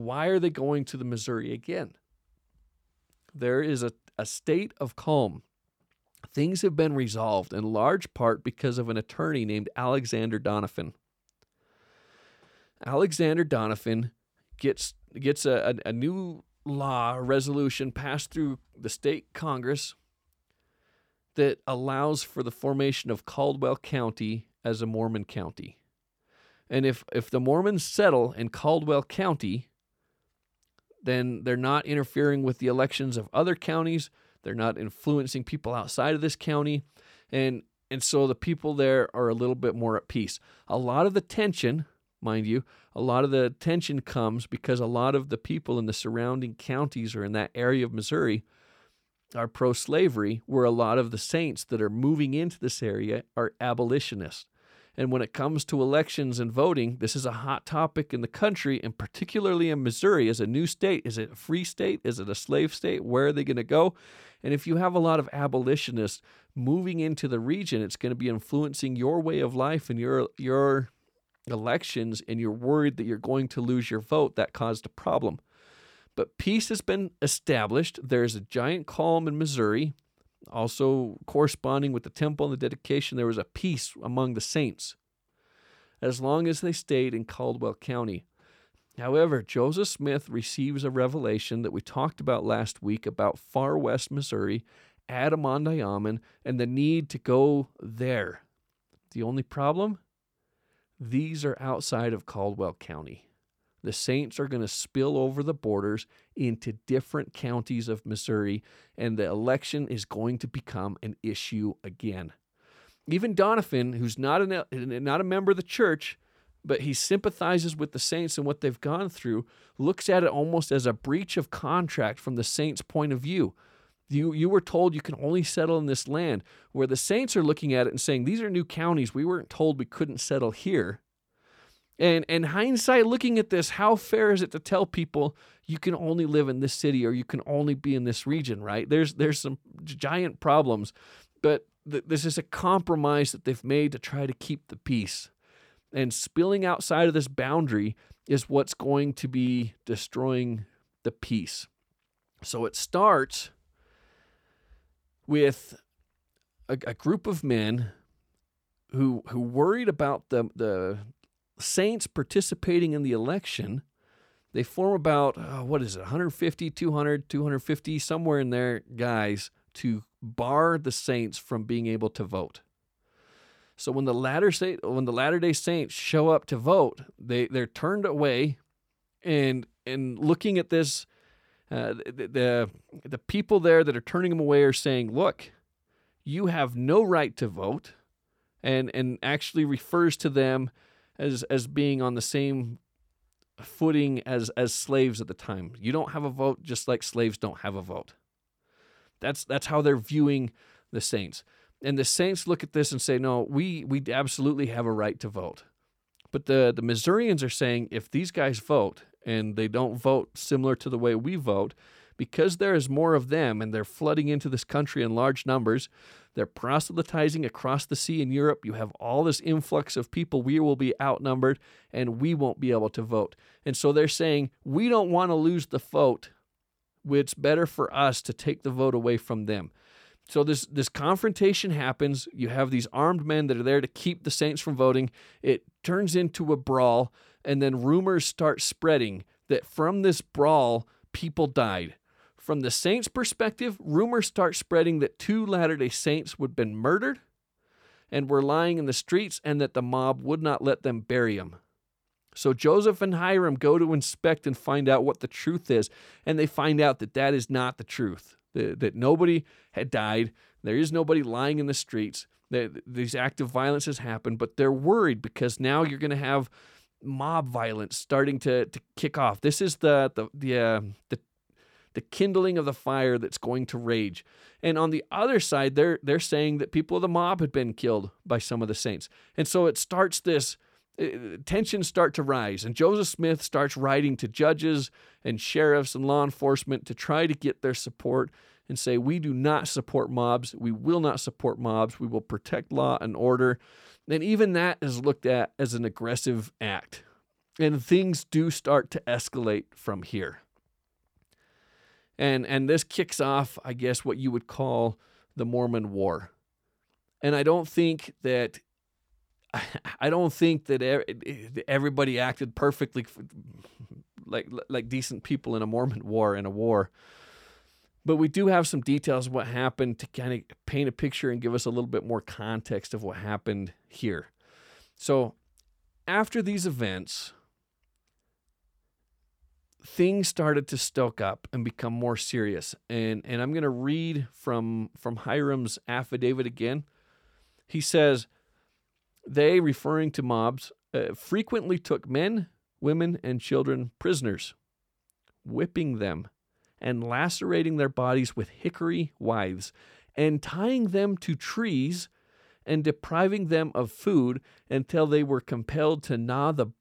why are they going to the missouri again there is a, a state of calm. Things have been resolved in large part because of an attorney named Alexander Donovan. Alexander Donovan gets, gets a, a, a new law resolution passed through the state Congress that allows for the formation of Caldwell County as a Mormon county. And if, if the Mormons settle in Caldwell County, then they're not interfering with the elections of other counties they're not influencing people outside of this county and and so the people there are a little bit more at peace a lot of the tension mind you a lot of the tension comes because a lot of the people in the surrounding counties or in that area of Missouri are pro slavery where a lot of the saints that are moving into this area are abolitionists and when it comes to elections and voting, this is a hot topic in the country and particularly in Missouri as a new state. Is it a free state? Is it a slave state? Where are they going to go? And if you have a lot of abolitionists moving into the region, it's going to be influencing your way of life and your your elections, and you're worried that you're going to lose your vote. That caused a problem. But peace has been established. There's a giant calm in Missouri. Also, corresponding with the temple and the dedication, there was a peace among the saints as long as they stayed in Caldwell County. However, Joseph Smith receives a revelation that we talked about last week about far west Missouri, Adam on Diamond, and the need to go there. The only problem? These are outside of Caldwell County. The saints are going to spill over the borders into different counties of Missouri, and the election is going to become an issue again. Even Donovan, who's not, an, not a member of the church, but he sympathizes with the saints and what they've gone through, looks at it almost as a breach of contract from the saints' point of view. You, you were told you can only settle in this land, where the saints are looking at it and saying, These are new counties. We weren't told we couldn't settle here. And, and hindsight looking at this how fair is it to tell people you can only live in this city or you can only be in this region right there's there's some giant problems but th- this is a compromise that they've made to try to keep the peace and spilling outside of this boundary is what's going to be destroying the peace so it starts with a, a group of men who who worried about the the Saints participating in the election, they form about, oh, what is it, 150, 200, 250, somewhere in there, guys to bar the saints from being able to vote. So when the Latter Sa- day Saints show up to vote, they, they're turned away. And, and looking at this, uh, the, the, the people there that are turning them away are saying, Look, you have no right to vote, and, and actually refers to them. As, as being on the same footing as, as slaves at the time. You don't have a vote just like slaves don't have a vote. That's, that's how they're viewing the saints. And the saints look at this and say, no, we, we absolutely have a right to vote. But the, the Missourians are saying, if these guys vote and they don't vote similar to the way we vote, because there is more of them and they're flooding into this country in large numbers. They're proselytizing across the sea in Europe. You have all this influx of people. We will be outnumbered and we won't be able to vote. And so they're saying, we don't want to lose the vote. It's better for us to take the vote away from them. So this, this confrontation happens. You have these armed men that are there to keep the saints from voting. It turns into a brawl. And then rumors start spreading that from this brawl, people died. From the saints' perspective, rumors start spreading that two Latter-day Saints would have been murdered and were lying in the streets and that the mob would not let them bury them. So Joseph and Hiram go to inspect and find out what the truth is, and they find out that that is not the truth, that, that nobody had died. There is nobody lying in the streets. That these active of violence has happened, but they're worried because now you're going to have mob violence starting to to kick off. This is the... the, the, uh, the the kindling of the fire that's going to rage. And on the other side, they're, they're saying that people of the mob had been killed by some of the saints. And so it starts this, it, tensions start to rise. And Joseph Smith starts writing to judges and sheriffs and law enforcement to try to get their support and say, we do not support mobs. We will not support mobs. We will protect law and order. And even that is looked at as an aggressive act. And things do start to escalate from here. And, and this kicks off I guess what you would call the Mormon War. And I don't think that I don't think that everybody acted perfectly like, like decent people in a Mormon war in a war. But we do have some details of what happened to kind of paint a picture and give us a little bit more context of what happened here. So after these events, things started to stoke up and become more serious. And, and I'm going to read from, from Hiram's affidavit again. He says, they referring to mobs, frequently took men, women, and children prisoners, whipping them and lacerating their bodies with hickory wives, and tying them to trees, and depriving them of food until they were compelled to gnaw the